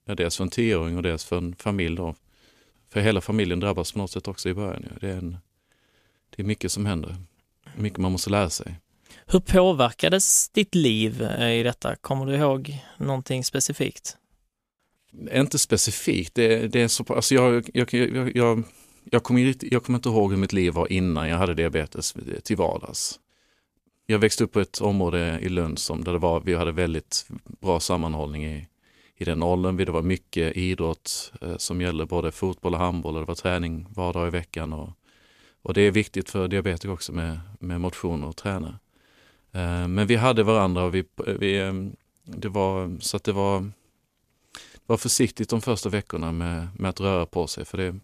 dels för en tioåring och är för en familj då. För hela familjen drabbas på något sätt också i början. Det är, en, det är mycket som händer, mycket man måste lära sig. Hur påverkades ditt liv i detta? Kommer du ihåg någonting specifikt? Inte specifikt, det, det är så alltså jag, jag, jag, jag, jag, jag kommer inte, kom inte ihåg hur mitt liv var innan jag hade diabetes till vardags. Jag växte upp på ett område i Lund som där det var, vi hade väldigt bra sammanhållning i, i den åldern. Det var mycket idrott eh, som gällde både fotboll och handboll och det var träning var och dag i veckan. Och, och det är viktigt för diabetiker också med, med motion och träna. Eh, men vi hade varandra och vi, vi, det var så att det var, det var försiktigt de första veckorna med, med att röra på sig, för det